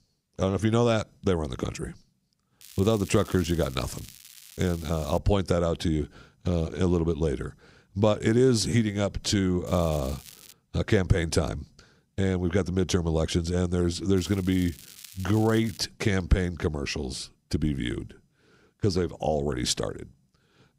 I don't know if you know that. They run the country. Without the truckers, you got nothing. And uh, I'll point that out to you uh, a little bit later. But it is heating up to uh, a campaign time. And we've got the midterm elections. And there's there's going to be great campaign commercials to be viewed because they've already started.